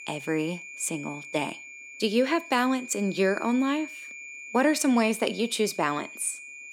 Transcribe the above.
every single day. Do you have balance in your own life? What are some ways that you choose balance?